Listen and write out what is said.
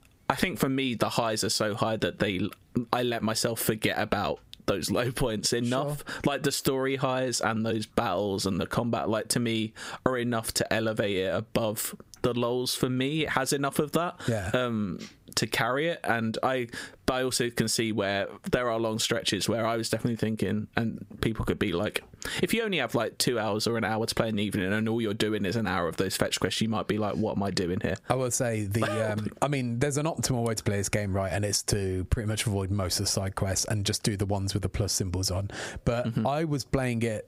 i think for me the highs are so high that they i let myself forget about those low points enough sure. like the story highs and those battles and the combat like to me are enough to elevate it above the lows for me it has enough of that yeah. um, to carry it and i but i also can see where there are long stretches where i was definitely thinking and people could be like if you only have like two hours or an hour to play in the evening, and all you're doing is an hour of those fetch quests, you might be like, "What am I doing here?" I will say the. um I mean, there's an optimal way to play this game, right? And it's to pretty much avoid most of the side quests and just do the ones with the plus symbols on. But mm-hmm. I was playing it